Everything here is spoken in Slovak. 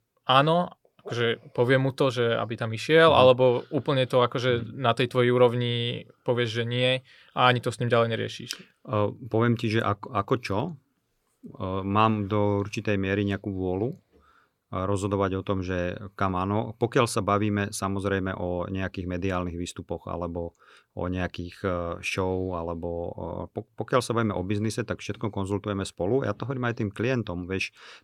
áno, že poviem povie mu to, že aby tam išiel, uh-huh. alebo úplne to akože na tej tvojej úrovni povieš, že nie a ani to s ním ďalej neriešiš. Uh, poviem ti, že ako, ako čo, Mám do určitej miery nejakú vôľu rozhodovať o tom, že kam áno, pokiaľ sa bavíme samozrejme o nejakých mediálnych výstupoch alebo o nejakých show alebo po- pokiaľ sa bavíme o biznise, tak všetko konzultujeme spolu. Ja to hovorím aj tým klientom, Veš,